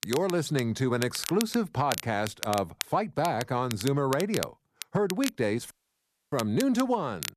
You're listening to an exclusive podcast of Fight Back on Zoomer Radio. Heard weekdays from noon to one.